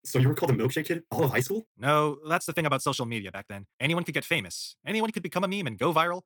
So you were called the milkshake kid all of high school? No, that's the thing about social media back then. Anyone could get famous. Anyone could become a meme and go viral,